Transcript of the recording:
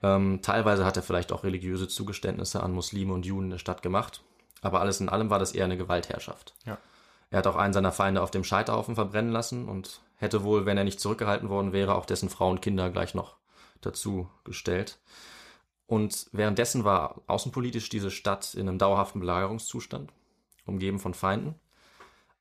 teilweise hat er vielleicht auch religiöse Zugeständnisse an Muslime und Juden in der Stadt gemacht. Aber alles in allem war das eher eine Gewaltherrschaft. Ja. Er hat auch einen seiner Feinde auf dem Scheiterhaufen verbrennen lassen und hätte wohl, wenn er nicht zurückgehalten worden wäre, auch dessen Frau und Kinder gleich noch dazu gestellt. Und währenddessen war außenpolitisch diese Stadt in einem dauerhaften Belagerungszustand, umgeben von Feinden.